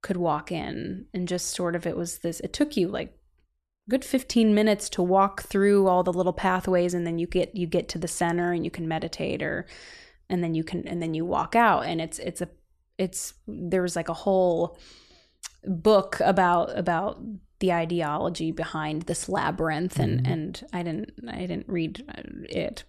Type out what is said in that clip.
could walk in and just sort of it was this it took you like a good 15 minutes to walk through all the little pathways and then you get you get to the center and you can meditate or and then you can and then you walk out and it's it's a it's there was like a whole book about about the ideology behind this labyrinth and mm-hmm. and I didn't I didn't read it